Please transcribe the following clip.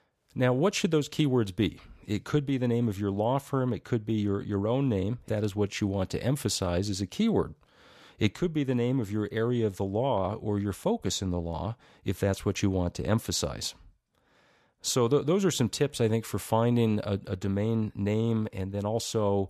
Now, what should those keywords be? It could be the name of your law firm. It could be your, your own name. That is what you want to emphasize as a keyword. It could be the name of your area of the law or your focus in the law if that's what you want to emphasize. So th- those are some tips, I think, for finding a, a domain name. And then also